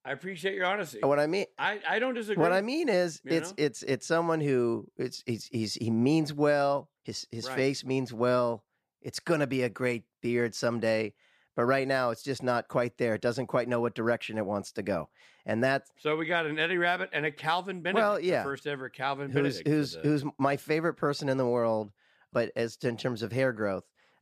i appreciate your honesty what i mean i, I don't disagree what with, i mean is it's, it's it's it's someone who it's, he's, he means well his his right. face means well it's gonna be a great beard someday but right now it's just not quite there it doesn't quite know what direction it wants to go and that's so we got an eddie rabbit and a calvin bennett well, yeah the first ever calvin bennett who's who's the- who's my favorite person in the world but as to in terms of hair growth